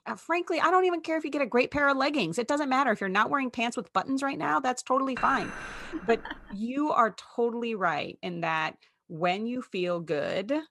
uh, frankly, I don't even care if you get a great pair of leggings. It doesn't matter. If you're not wearing pants with buttons right now, that's totally fine. But you are totally right in that when you feel good,